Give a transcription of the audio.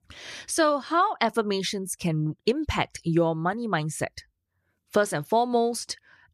So, how affirmations can impact your money mindset? First and foremost,